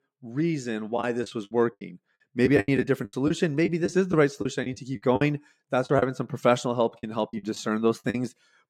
reason why this was working maybe i need a different solution maybe this is the right solution i need to keep going that's where having some professional help can help you discern those things